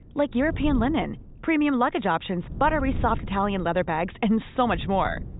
like European linen, premium luggage options, buttery soft Italian leather bags, and so much more.